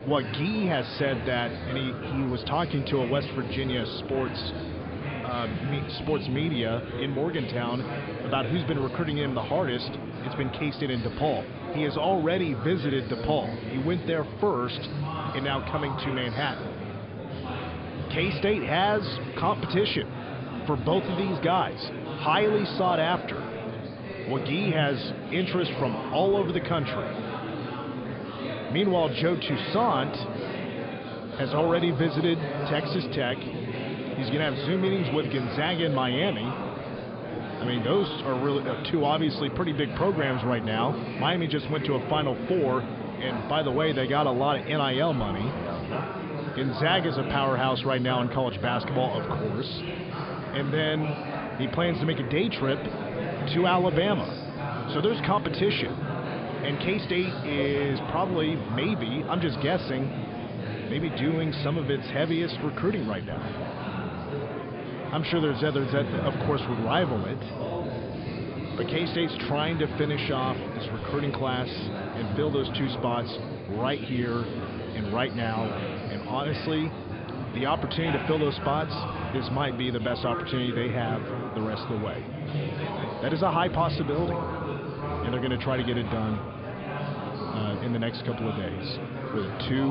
waggy has said that, and he, he was talking to a west virginia sports, um, me, sports media in morgantown about who's been recruiting him the hardest. it's been k-state and depaul. he has already visited depaul. he went there first and now coming to manhattan. k-state has competition for both of these guys, highly sought after. waggy well, has interest from all over the country. Meanwhile, Joe Toussaint has already visited Texas Tech. He's going to have Zoom meetings with Gonzaga in Miami. I mean, those are really, uh, two obviously pretty big programs right now. Miami just went to a Final Four, and by the way, they got a lot of NIL money. Yeah, uh-huh. Gonzaga is a powerhouse right now in college basketball, of course. And then he plans to make a day trip to Alabama. So there's competition. And K State is probably, maybe, I'm just guessing, maybe doing some of its heaviest recruiting right now. I'm sure there's others that, of course, would rival it. But K State's trying to finish off this recruiting class and fill those two spots right here and right now. And honestly, the opportunity to fill those spots, this might be the best opportunity they have the rest of the way. That is a high possibility. And they're going to try to get it done. Uh, in the next couple of days, with two